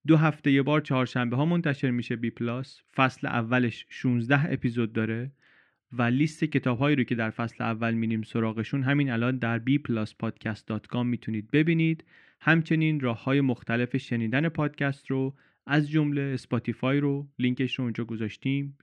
دو هفته یه بار چهارشنبه ها منتشر میشه بی پلاس فصل اولش 16 اپیزود داره و لیست کتاب هایی رو که در فصل اول میریم سراغشون همین الان در بی پلاس پادکست دات میتونید ببینید همچنین راه های مختلف شنیدن پادکست رو از جمله سپاتیفای رو لینکش رو اونجا گذاشتیم